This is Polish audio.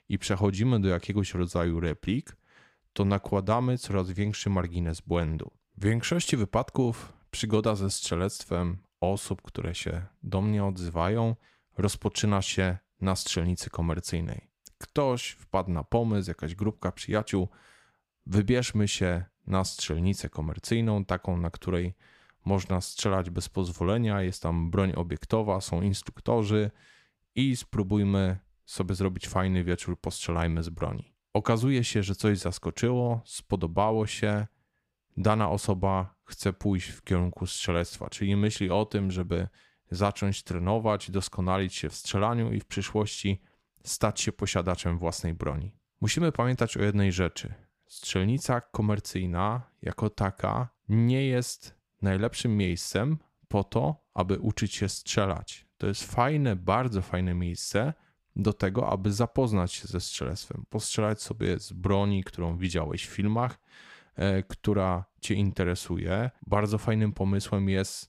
i przechodzimy do jakiegoś rodzaju replik, to nakładamy coraz większy margines błędu. W większości wypadków przygoda ze strzelectwem osób, które się do mnie odzywają, rozpoczyna się... Na strzelnicy komercyjnej. Ktoś wpadł na pomysł, jakaś grupka przyjaciół, wybierzmy się na strzelnicę komercyjną, taką, na której można strzelać bez pozwolenia, jest tam broń obiektowa, są instruktorzy i spróbujmy sobie zrobić fajny wieczór postrzelajmy z broni. Okazuje się, że coś zaskoczyło, spodobało się, dana osoba chce pójść w kierunku strzelectwa, czyli myśli o tym, żeby. Zacząć trenować, doskonalić się w strzelaniu i w przyszłości stać się posiadaczem własnej broni. Musimy pamiętać o jednej rzeczy. Strzelnica komercyjna jako taka nie jest najlepszym miejscem po to, aby uczyć się strzelać. To jest fajne, bardzo fajne miejsce do tego, aby zapoznać się ze strzelestwem postrzelać sobie z broni, którą widziałeś w filmach, która Cię interesuje. Bardzo fajnym pomysłem jest.